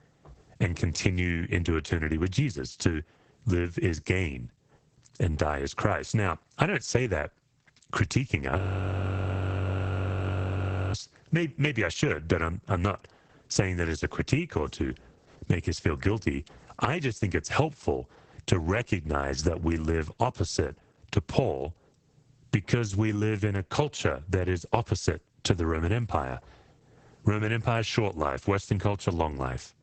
and continue into eternity with Jesus. To live is gain and die is Christ. Now, I don't say that critiquing us. Maybe, maybe I should, but I'm, I'm not saying that as a critique or to make us feel guilty. I just think it's helpful to recognize that we live opposite to Paul. Because we live in a culture that is opposite to the Roman Empire. Roman Empire, short life. Western culture, long life.